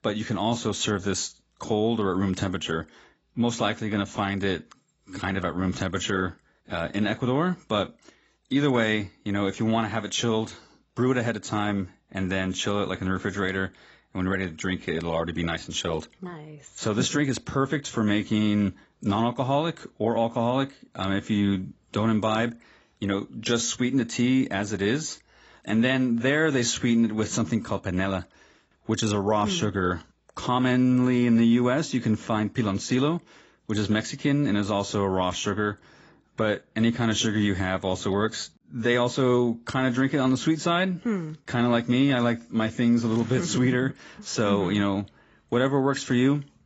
but you can also serve this cold or at room temperature. Most likely going to find it kind of at room temperature uh, in Ecuador, but either way, you know, if you want to have it chilled, brew it ahead of time and then chill it like in the refrigerator. And when you're ready to drink it, it'll already be nice and chilled. Nice. So this drink is perfect for making non-alcoholic or alcoholic. Um, if you don't imbibe, you know, just sweeten the tea as it is, and then there they sweeten it with something called panella, which is a raw mm. sugar. Commonly in the U.S., you can find piloncillo, which is Mexican and is also a raw sugar. But any kind of sugar you have also works. They also kind of drink it on the sweet side, hmm. kind of like me. I like my things a little bit sweeter. so mm-hmm. you know, whatever works for you,